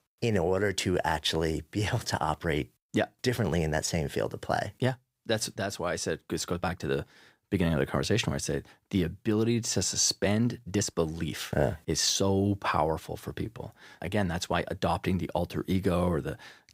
In order to actually be able to operate yeah, differently in that same field of play. Yeah. That's, that's why I said, this goes back to the, Beginning of the conversation, where I said the ability to suspend disbelief yeah. is so powerful for people. Again, that's why adopting the alter ego or the